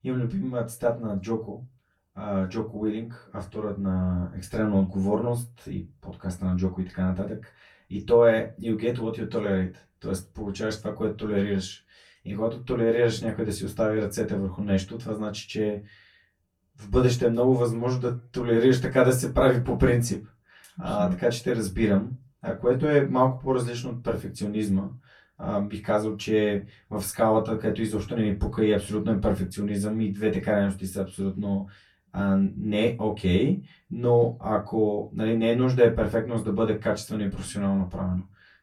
Имам любима цитат на Джоко, Джоко Уилинг, авторът на Екстремна отговорност и подкаста на Джоко и така нататък. И то е You get what you tolerate. Тоест получаваш това, което толерираш. И когато толерираш някой да си остави ръцете върху нещо, това значи, че в бъдеще е много възможно да толерираш така да се прави по принцип. А, така, че те разбирам. А което е малко по-различно от перфекционизма, а, бих казал, че в скалата, където изобщо не ми пука и абсолютно е перфекционизъм, и двете крайности са абсолютно Uh, не окей, okay, но ако нали, не е нужда е перфектност да бъде качествено и професионално направено.